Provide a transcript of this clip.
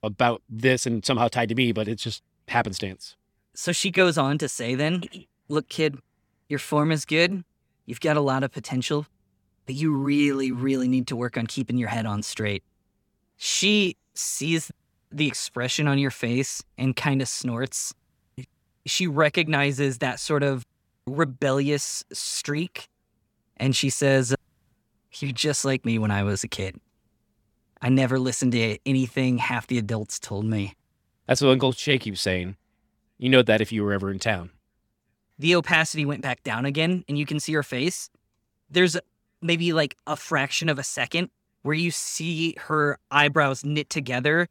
about this and somehow tied to me, but it's just happenstance. So she goes on to say then. Look, kid, your form is good. You've got a lot of potential, but you really, really need to work on keeping your head on straight. She sees the expression on your face and kind of snorts. She recognizes that sort of rebellious streak and she says, You're just like me when I was a kid. I never listened to anything half the adults told me. That's what Uncle Shay keeps saying. You know that if you were ever in town. The opacity went back down again and you can see her face. There's maybe like a fraction of a second where you see her eyebrows knit together